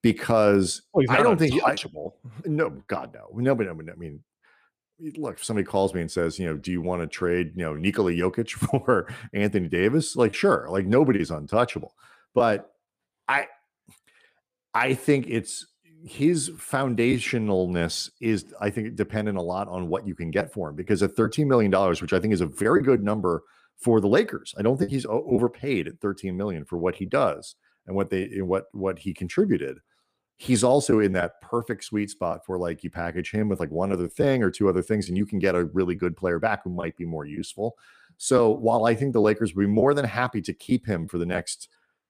because well, I don't think he's untouchable no god no nobody no, no, no, no. I mean look if somebody calls me and says you know do you want to trade you know Nikola Jokic for Anthony Davis like sure like nobody's untouchable but I I think it's his foundationalness is, I think, dependent a lot on what you can get for him because at 13 million dollars, which I think is a very good number for the Lakers, I don't think he's overpaid at 13 million for what he does and what they what what he contributed. He's also in that perfect sweet spot for like you package him with like one other thing or two other things and you can get a really good player back who might be more useful. So while I think the Lakers would be more than happy to keep him for the next